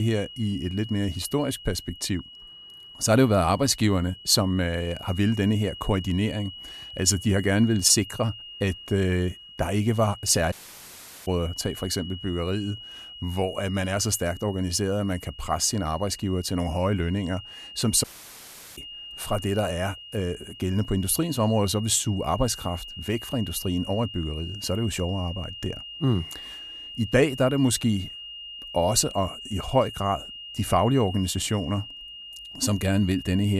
her i et lidt mere historisk perspektiv, så har det jo været arbejdsgiverne, som uh, har ville denne her koordinering. Altså de har gerne vil sikre, at uh, der ikke var særlige brancheområder, tag for eksempel byggeriet, hvor at man er så stærkt organiseret, at man kan presse sin arbejdsgiver til nogle høje lønninger, som så fra det, der er øh, gældende på industriens område, så vil suge arbejdskraft væk fra industrien over i byggeriet. Så er det jo sjovere arbejde der. Mm. I dag der er det måske også og i høj grad de faglige organisationer, som gerne vil denne